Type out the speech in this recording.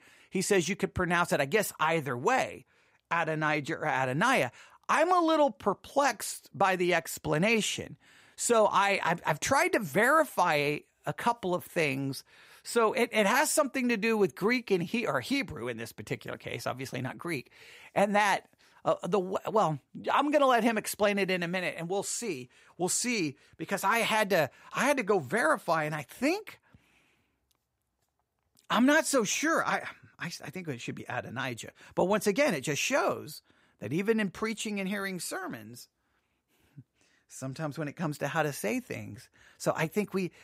he says you could pronounce it, I guess, either way, Adonijah or Adonijah. I'm a little perplexed by the explanation. So I, I've, I've tried to verify it. A couple of things, so it, it has something to do with Greek and he- or Hebrew in this particular case. Obviously not Greek, and that uh, the w- well, I'm going to let him explain it in a minute, and we'll see. We'll see because I had to I had to go verify, and I think I'm not so sure. I I, I think it should be Adonijah, but once again, it just shows that even in preaching and hearing sermons. Sometimes, when it comes to how to say things. So, I think we,